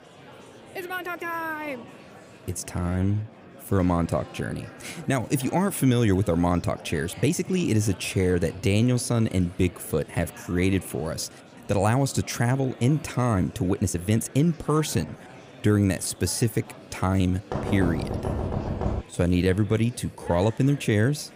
it's montauk time it's time for a montauk journey now if you aren't familiar with our montauk chairs basically it is a chair that danielson and bigfoot have created for us that allow us to travel in time to witness events in person during that specific time period so i need everybody to crawl up in their chairs